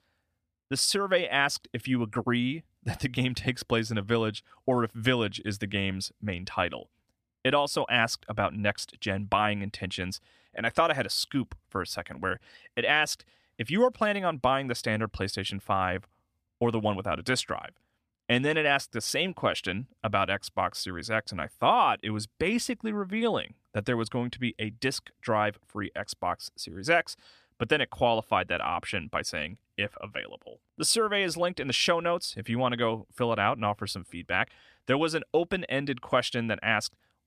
The survey asked if you agree that the game takes place in a village or if Village is the game's main title. It also asked about next gen buying intentions, and I thought I had a scoop for a second where it asked if you are planning on buying the standard PlayStation 5 or the one without a disc drive. And then it asked the same question about Xbox Series X. And I thought it was basically revealing that there was going to be a disk drive free Xbox Series X. But then it qualified that option by saying, if available. The survey is linked in the show notes if you want to go fill it out and offer some feedback. There was an open ended question that asked,